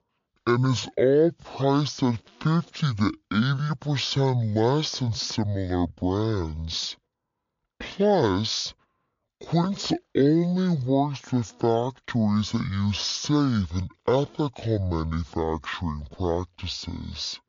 And is all priced at fifty to eighty percent less than similar brands. Plus, Quince only works with factories that use safe and ethical manufacturing practices.